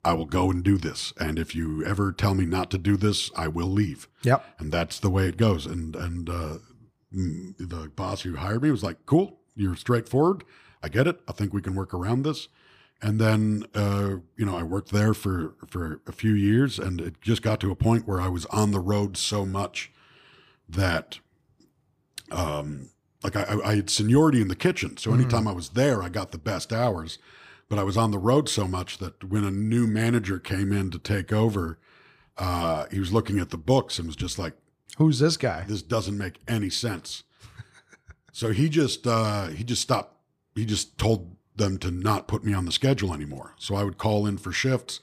I will go and do this. And if you ever tell me not to do this, I will leave. Yep. and that's the way it goes. and, and uh, the boss who hired me was like, "Cool, you're straightforward. I get it. I think we can work around this." And then uh, you know I worked there for for a few years, and it just got to a point where I was on the road so much that, um, like, I, I had seniority in the kitchen. So anytime mm. I was there, I got the best hours. But I was on the road so much that when a new manager came in to take over, uh, he was looking at the books and was just like, "Who's this guy? This doesn't make any sense." so he just uh, he just stopped. He just told them to not put me on the schedule anymore so I would call in for shifts